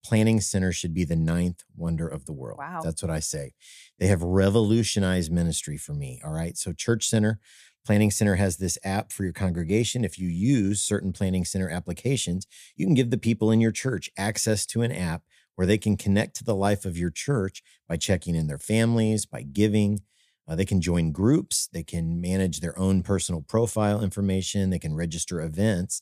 Planning Center should be the ninth wonder of the world. Wow. That's what I say. They have revolutionized ministry for me. All right. So, Church Center, Planning Center has this app for your congregation. If you use certain Planning Center applications, you can give the people in your church access to an app where they can connect to the life of your church by checking in their families, by giving. Uh, they can join groups. They can manage their own personal profile information. They can register events.